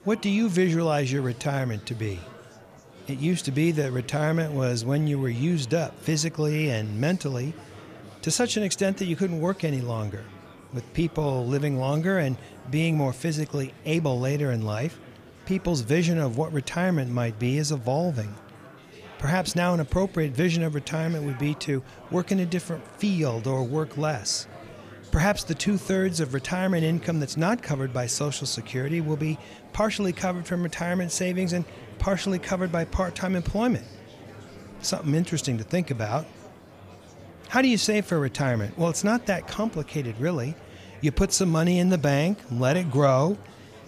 what do you visualize your retirement to be? It used to be that retirement was when you were used up physically and mentally to such an extent that you couldn't work any longer. With people living longer and being more physically able later in life, people's vision of what retirement might be is evolving. Perhaps now an appropriate vision of retirement would be to work in a different field or work less. Perhaps the two thirds of retirement income that's not covered by Social Security will be partially covered from retirement savings and. Partially covered by part time employment. Something interesting to think about. How do you save for retirement? Well, it's not that complicated, really. You put some money in the bank, let it grow,